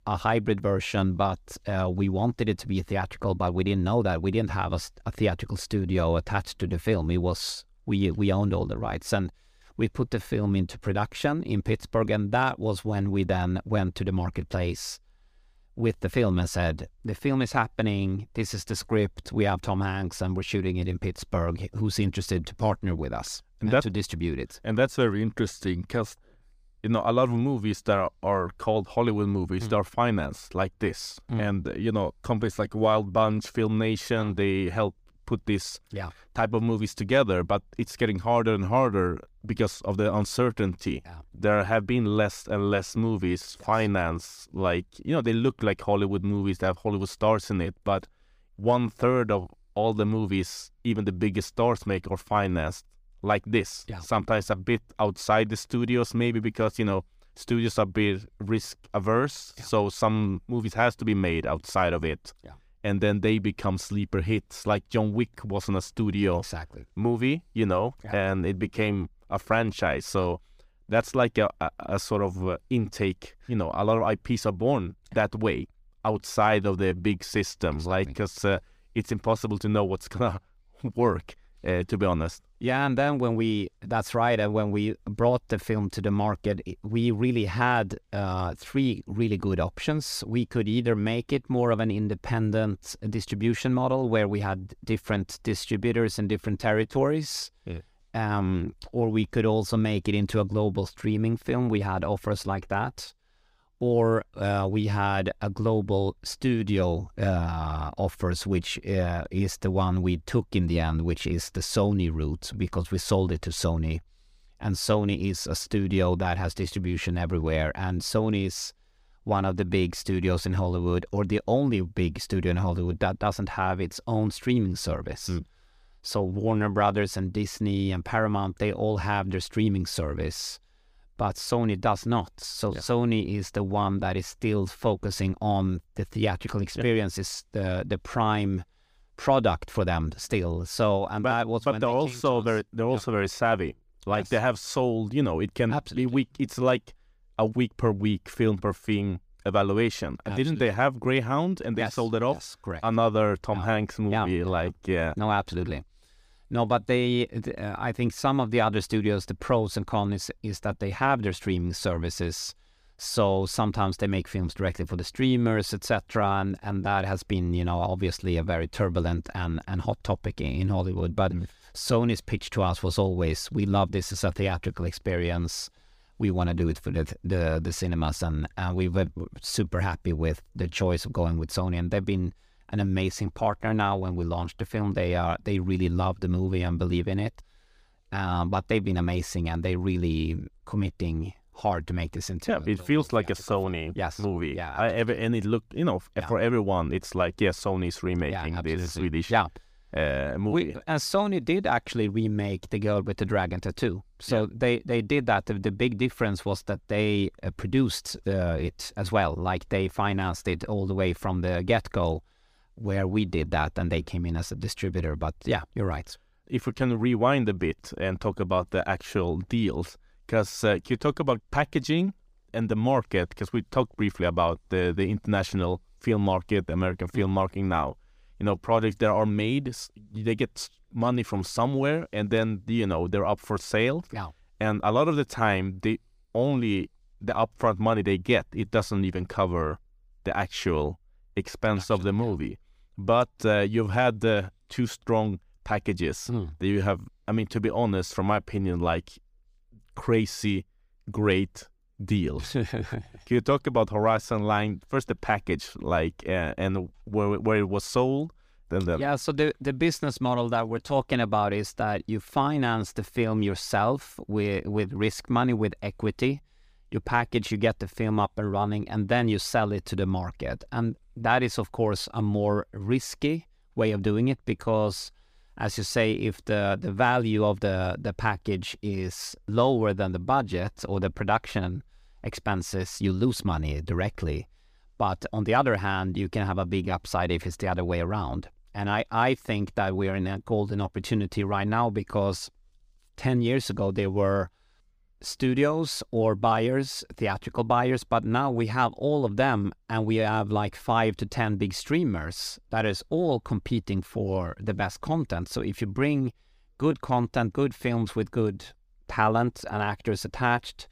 a hybrid version. But uh, we wanted it to be theatrical, but we didn't know that we didn't have a, a theatrical studio attached to the film. It was we we owned all the rights and. We put the film into production in Pittsburgh, and that was when we then went to the marketplace with the film and said, "The film is happening. This is the script. We have Tom Hanks, and we're shooting it in Pittsburgh. Who's interested to partner with us and and that, to distribute it?" And that's very interesting because you know a lot of movies that are, are called Hollywood movies mm. they're financed like this, mm. and you know companies like Wild Bunch, Film Nation, mm. they help put this yeah. type of movies together. But it's getting harder and harder because of the uncertainty. Yeah. There have been less and less movies yes. financed. Like, you know, they look like Hollywood movies that have Hollywood stars in it. But one third of all the movies, even the biggest stars make or financed like this. Yeah. Sometimes a bit outside the studios, maybe because, you know, studios are a bit risk averse. Yeah. So some movies has to be made outside of it. Yeah and then they become sleeper hits like john wick was not a studio exactly movie you know yeah. and it became a franchise so that's like a, a sort of a intake you know a lot of ips are born that way outside of the big systems like because uh, it's impossible to know what's gonna work uh, to be honest yeah and then when we that's right and when we brought the film to the market we really had uh, three really good options we could either make it more of an independent distribution model where we had different distributors in different territories yeah. um or we could also make it into a global streaming film we had offers like that or uh, we had a global studio uh, offers, which uh, is the one we took in the end, which is the Sony route because we sold it to Sony. And Sony is a studio that has distribution everywhere. And Sony is one of the big studios in Hollywood, or the only big studio in Hollywood that doesn't have its own streaming service. Mm. So, Warner Brothers and Disney and Paramount, they all have their streaming service. But Sony does not. So yeah. Sony is the one that is still focusing on the theatrical experience.' Yeah. the the prime product for them still. So and but, that was but when they're, they also they're also they're yeah. also very savvy. like yes. they have sold, you know, it can absolutely week it's like a week per week film per film evaluation. did not they have Greyhound and they yes. sold it off? Yes, correct. Another Tom yeah. Hanks movie. Yeah. like, yeah. no, absolutely. No, but they, th- I think some of the other studios, the pros and cons is, is that they have their streaming services, so sometimes they make films directly for the streamers, etc., and and that has been, you know, obviously a very turbulent and, and hot topic in, in Hollywood, but mm-hmm. Sony's pitch to us was always, we love this as a theatrical experience, we want to do it for the, th- the, the cinemas, and, and we were super happy with the choice of going with Sony, and they've been an amazing partner now when we launched the film they are they really love the movie and believe in it um, but they've been amazing and they really committing hard to make this into yeah, it a movie feels like a Sony yes. movie yeah, I, every, and it looked you know f- yeah. for everyone it's like yeah Sony's remaking yeah, this Swedish yeah. uh, movie we, and Sony did actually remake The Girl with the Dragon Tattoo so yeah. they, they did that the, the big difference was that they uh, produced uh, it as well like they financed it all the way from the get-go where we did that and they came in as a distributor but yeah you're right if we can rewind a bit and talk about the actual deals because uh, you talk about packaging and the market because we talked briefly about the, the international film market american mm-hmm. film marketing. now you know projects that are made they get money from somewhere and then you know they're up for sale yeah. and a lot of the time the only the upfront money they get it doesn't even cover the actual expense That's of true. the movie but uh, you've had uh, two strong packages mm. that you have i mean to be honest from my opinion like crazy great deals Can you talk about horizon line first the package like uh, and where, where it was sold then the yeah so the, the business model that we're talking about is that you finance the film yourself with, with risk money with equity your package you get the film up and running and then you sell it to the market and that is of course a more risky way of doing it because as you say if the, the value of the, the package is lower than the budget or the production expenses you lose money directly but on the other hand you can have a big upside if it's the other way around and i, I think that we're in a golden opportunity right now because 10 years ago there were studios or buyers theatrical buyers but now we have all of them and we have like 5 to 10 big streamers that is all competing for the best content so if you bring good content good films with good talent and actors attached